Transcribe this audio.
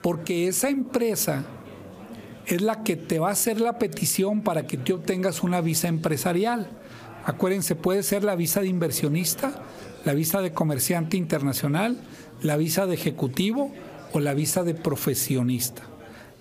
Porque esa empresa es la que te va a hacer la petición para que tú obtengas una visa empresarial. Acuérdense, puede ser la visa de inversionista la visa de comerciante internacional, la visa de ejecutivo o la visa de profesionista.